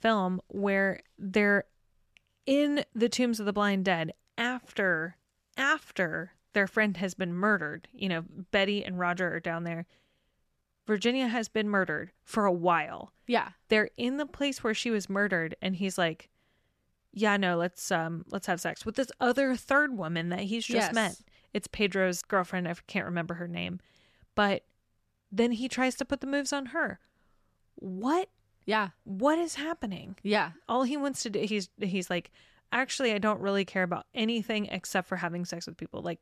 where they're in the tombs of the blind dead after after their friend has been murdered. You know, Betty and Roger are down there. Virginia has been murdered for a while. Yeah, they're in the place where she was murdered, and he's like, "Yeah, no, let's um, let's have sex with this other third woman that he's just yes. met. It's Pedro's girlfriend. I can't remember her name, but then he tries to put the moves on her. What? Yeah. What is happening? Yeah. All he wants to do, he's he's like, actually, I don't really care about anything except for having sex with people. Like,